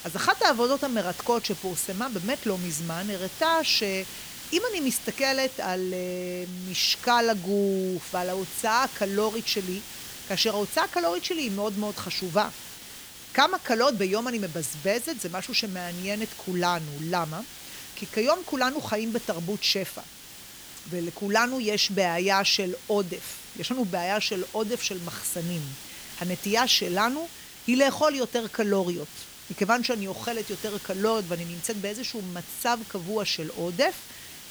אז אחת העבודות המרתקות שפורסמה באמת לא מזמן, הראתה שאם אני מסתכלת על משקל הגוף, ועל ההוצאה הקלורית שלי, כאשר ההוצאה הקלורית שלי היא מאוד מאוד חשובה. כמה קלות ביום אני מבזבזת, זה משהו שמעניין את כולנו. למה? כי כיום כולנו חיים בתרבות שפע. ולכולנו יש בעיה של עודף. יש לנו בעיה של עודף של מחסנים. הנטייה שלנו היא לאכול יותר קלוריות. מכיוון שאני אוכלת יותר קלות ואני נמצאת באיזשהו מצב קבוע של עודף,